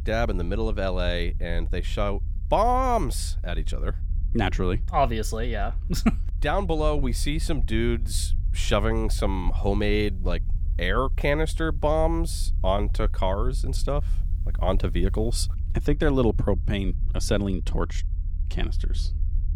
dab in the middle of LA, and they shout bombs at each other. Naturally. Obviously, yeah. Down below, we see some dudes. Shoving some homemade like air canister bombs onto cars and stuff, like onto vehicles. I think they're little propane acetylene torch canisters.